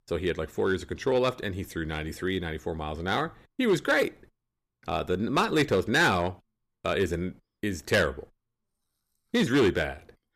so he had like four years of control left, and he threw 93, 94 miles an hour. He was great. Uh, the Matt Letos now uh, is, an, is terrible. He's really bad.